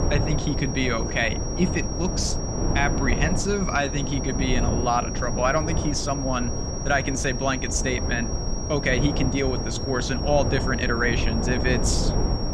I think he could be okay. If it looks apprehensive, I think he could be in a lot of trouble. I don't think he's someone that I can say blanket statement, okay, he can deal with this course in all different iterations. If it's